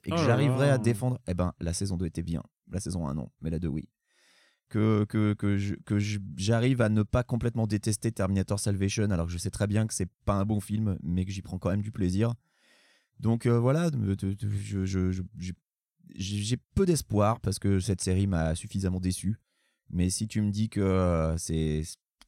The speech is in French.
et que oh. j'arriverai à défendre. Eh ben, la saison 2 était bien. La saison 1, non. Mais la 2, oui. Que, que, que, je, que je, j'arrive à ne pas complètement détester Terminator Salvation, alors que je sais très bien que c'est pas un bon film, mais que j'y prends quand même du plaisir. Donc, euh, voilà, je, je, je, je, j'ai peu d'espoir parce que cette série m'a suffisamment déçu. Mais si tu me dis que c'est